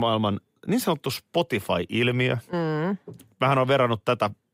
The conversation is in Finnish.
niin sanottu Spotify-ilmiö. Mm. Mähän Vähän on verrannut tätä